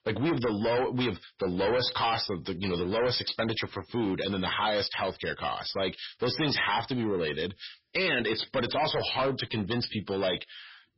like we have the low we have the lowest cost of the you know the lowest expenditure for food and then the highest healthcare costs like those things have to be related and it's but it's also hard to convince people like